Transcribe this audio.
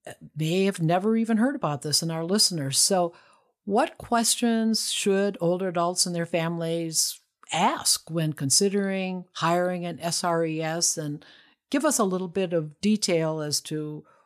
may have never even heard about this and our listeners so what questions should older adults and their families Ask when considering hiring an SRES, and give us a little bit of detail as to